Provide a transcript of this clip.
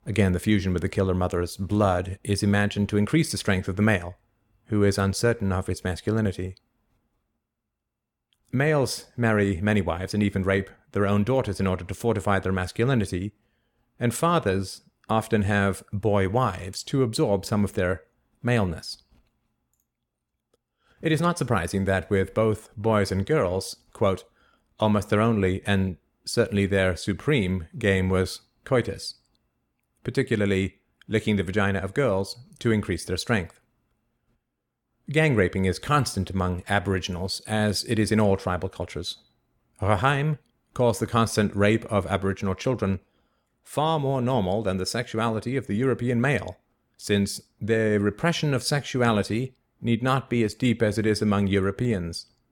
Again, the fusion with the killer mother's blood is imagined to increase the strength of the male, who is uncertain of his masculinity. Males marry many wives and even rape their own daughters in order to fortify their masculinity, and fathers often have boy wives to absorb some of their maleness. It is not surprising that with both boys and girls, quote, almost their only and Certainly, their supreme game was coitus, particularly licking the vagina of girls to increase their strength. Gang raping is constant among Aboriginals, as it is in all tribal cultures. Rahim calls the constant rape of Aboriginal children far more normal than the sexuality of the European male, since the repression of sexuality need not be as deep as it is among Europeans.